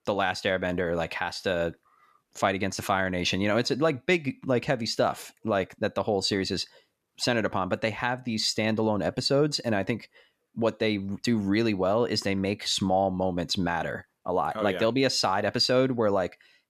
the last airbender like has to fight against the Fire Nation. You know, it's like big, like heavy stuff, like that the whole series is centered upon. But they have these standalone episodes, and I think what they do really well is they make small moments matter a lot. Oh, like yeah. there'll be a side episode where like